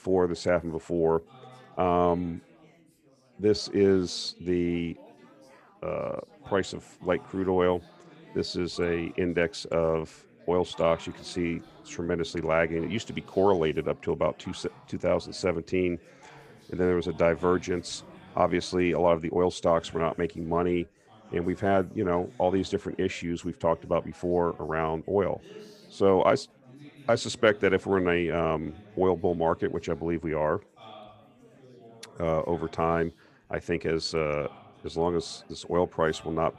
this happened before um, this is the uh, price of light crude oil this is a index of oil stocks you can see it's tremendously lagging it used to be correlated up to about two, 2017 and then there was a divergence obviously a lot of the oil stocks were not making money and we've had you know all these different issues we've talked about before around oil so i, I suspect that if we're in a um, oil bull market which i believe we are uh, over time i think as uh, as long as this oil price will not